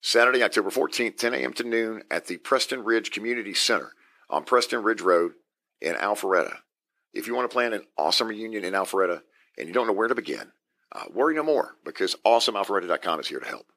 Saturday, October 14th, 10 a.m. to noon at the Preston Ridge Community Center on Preston Ridge Road in Alpharetta. If you want to plan an awesome reunion in Alpharetta and you don't know where to begin, uh, worry no more because awesomealpharetta.com is here to help.